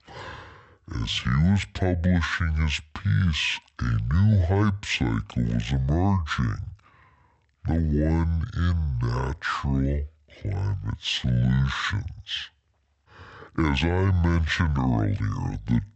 As he was publishing his piece, a new hype cycle was emerging the one in natural climate solutions. As I mentioned earlier, the